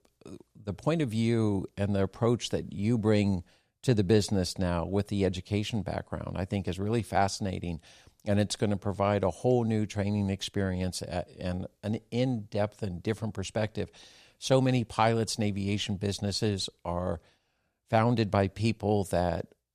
the point of view and the approach that you bring to the business now with the education background, I think is really fascinating. And it's going to provide a whole new training experience and an in depth and different perspective. So many pilots and aviation businesses are founded by people that